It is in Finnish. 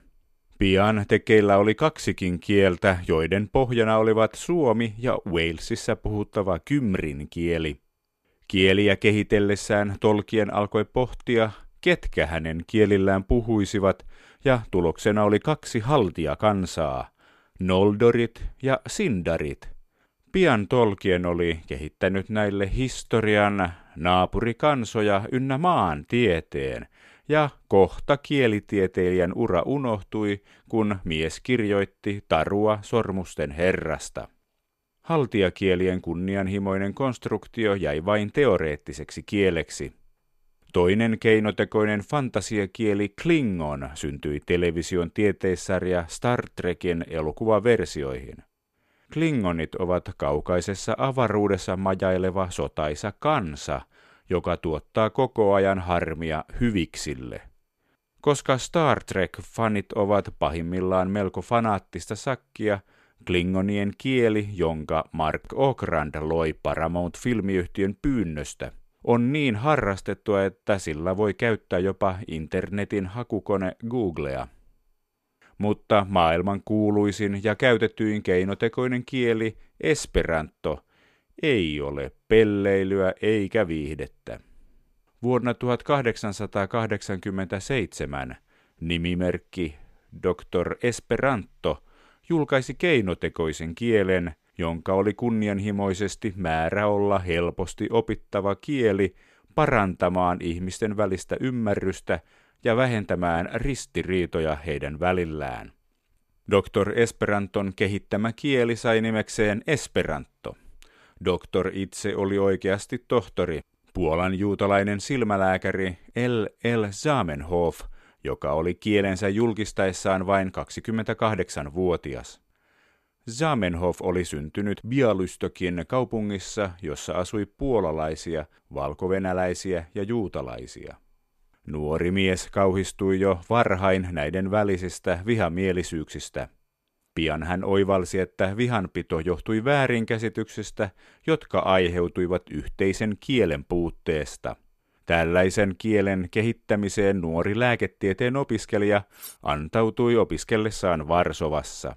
Pian tekeillä oli kaksikin kieltä, joiden pohjana olivat Suomi ja Walesissa puhuttava kymrin kieli. Kieliä kehitellessään tolkien alkoi pohtia, ketkä hänen kielillään puhuisivat, ja tuloksena oli kaksi haltia kansaa, Noldorit ja Sindarit. Pian tolkien oli kehittänyt näille historian, naapurikansoja ynnä maan tieteen, ja kohta kielitieteilijän ura unohtui, kun mies kirjoitti tarua sormusten herrasta. Haltiakielien kunnianhimoinen konstruktio jäi vain teoreettiseksi kieleksi. Toinen keinotekoinen fantasiakieli Klingon syntyi television tieteissarja Star Trekin elokuvaversioihin. Klingonit ovat kaukaisessa avaruudessa majaileva sotaisa kansa, joka tuottaa koko ajan harmia hyviksille. Koska Star Trek-fanit ovat pahimmillaan melko fanaattista sakkia, klingonien kieli, jonka Mark Okrand loi Paramount-filmiyhtiön pyynnöstä, on niin harrastettua, että sillä voi käyttää jopa internetin hakukone Googlea. Mutta maailman kuuluisin ja käytettyin keinotekoinen kieli Esperanto ei ole pelleilyä eikä viihdettä. Vuonna 1887 nimimerkki Dr. Esperanto julkaisi keinotekoisen kielen, jonka oli kunnianhimoisesti määrä olla helposti opittava kieli parantamaan ihmisten välistä ymmärrystä ja vähentämään ristiriitoja heidän välillään. Dr. Esperanton kehittämä kieli sai nimekseen Esperanto. Doktor itse oli oikeasti tohtori, puolan juutalainen silmälääkäri L. L. Zamenhof, joka oli kielensä julkistaessaan vain 28-vuotias. Zamenhof oli syntynyt Bialystokin kaupungissa, jossa asui puolalaisia, valkovenäläisiä ja juutalaisia. Nuori mies kauhistui jo varhain näiden välisistä vihamielisyyksistä. Pian hän oivalsi, että vihanpito johtui väärinkäsityksistä, jotka aiheutuivat yhteisen kielen puutteesta. Tällaisen kielen kehittämiseen nuori lääketieteen opiskelija antautui opiskellessaan Varsovassa.